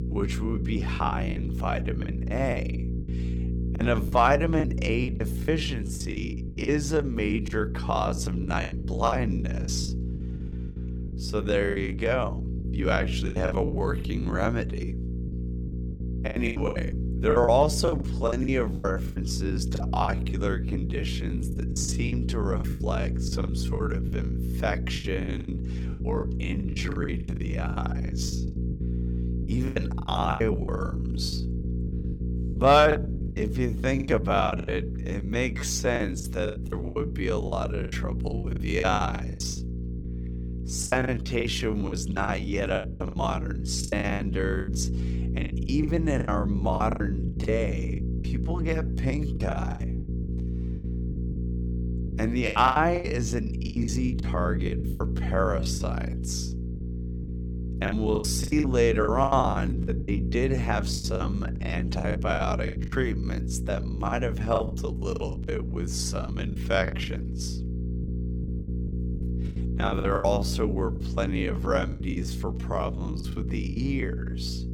which would be high in vitamin A. And a vitamin A deficiency is a major cause of night blindness. So there you go, you actually have a working remedy. Anyway, there are also plenty of references to ocular conditions that seem to reflect some sort of infection or injury to the eyes, even eye worms. But if you think about it, it makes sense that there would be a lot of trouble with the eyes. Sanitation was not yet up to modern standards, and even in our modern day, people get pink eye. And the eye is an easy target for parasites. And we'll see later on that they did have some antibiotic treatments that might have helped a little bit with some infections. Now, there also were plenty of remedies for problems with the ears,